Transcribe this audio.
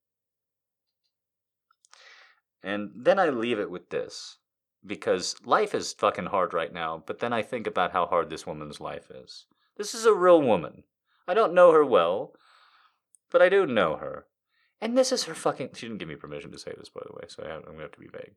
And then I leave it with this because life is fucking hard right now but then i think about how hard this woman's life is this is a real woman i don't know her well but i do know her and this is her fucking she didn't give me permission to say this by the way so i'm going to have to be